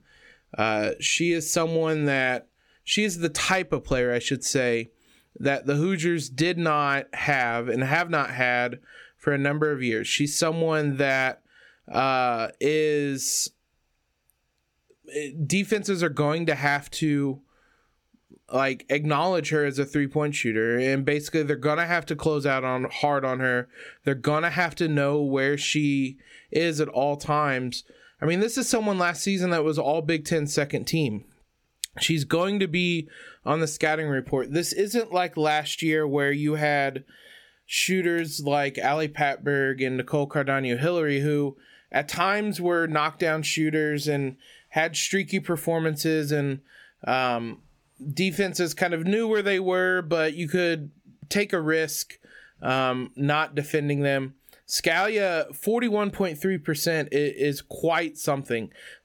Uh, she is someone that she is the type of player I should say that the Hoosiers did not have and have not had for a number of years. She's someone that uh is defenses are going to have to like acknowledge her as a three-point shooter, and basically they're gonna have to close out on hard on her. They're gonna have to know where she is at all times. I mean, this is someone last season that was all Big Ten second team. She's going to be on the scouting report. This isn't like last year where you had shooters like Allie Patberg and Nicole Cardano Hillary, who at times were knockdown shooters and had streaky performances, and um, defenses kind of knew where they were, but you could take a risk um, not defending them. Scalia, forty-one point three percent is quite something.